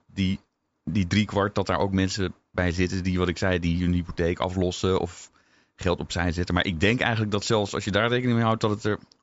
die, die drie kwart... dat daar ook mensen bij zitten die, wat ik zei... die hun hypotheek aflossen of geld opzij zetten. Maar ik denk eigenlijk dat zelfs als je daar rekening mee houdt... dat het er